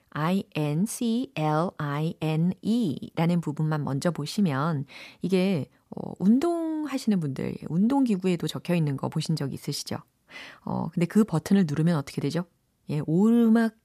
i-n-c-l-i-n-e 라는 부분만 먼저 보시면, 이게 어, 운동하시는 분들, 운동기구에도 적혀 있는 거 보신 적 있으시죠? 어, 근데 그 버튼을 누르면 어떻게 되죠? 예, 오르막